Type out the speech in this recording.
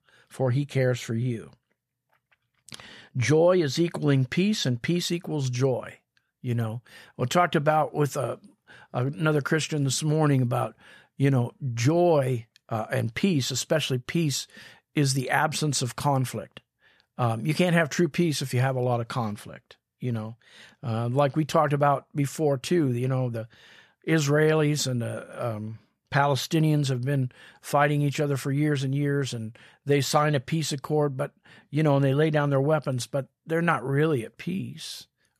for he cares for you. Joy is equaling peace, and peace equals joy. You know, we talked about with a, another Christian this morning about, you know, joy uh, and peace, especially peace, is the absence of conflict. Um, you can't have true peace if you have a lot of conflict, you know. Uh, like we talked about before, too, you know, the Israelis and the. Um, Palestinians have been fighting each other for years and years, and they sign a peace accord, but you know, and they lay down their weapons, but they're not really at peace.